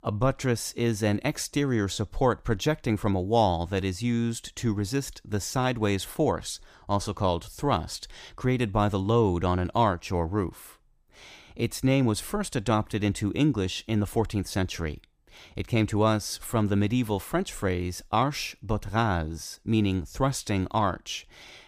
A buttress is an exterior support projecting from a wall that is used to resist the sideways force, also called thrust, created by the load on an arch or roof. Its name was first adopted into English in the 14th century. It came to us from the medieval French phrase arche botterase, meaning thrusting arch,